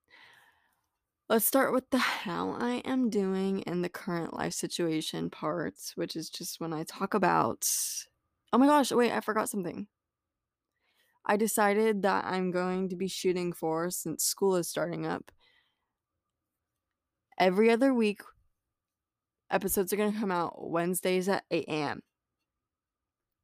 Let's start with the how I am doing in the current life situation parts, which is just when I talk about oh my gosh, wait, I forgot something. I decided that I'm going to be shooting for since school is starting up. Every other week, episodes are gonna come out Wednesdays at 8 a.m.